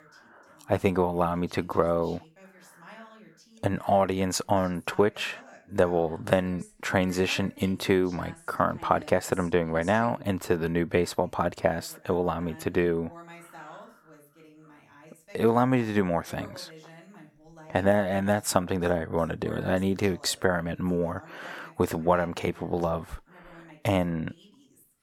I think it'll allow me to grow an audience on Twitch that will then transition into my current podcast that i'm doing right now into the new baseball podcast it will allow me to do it will allow me to do more things and that and that's something that i want to do i need to experiment more with what i'm capable of and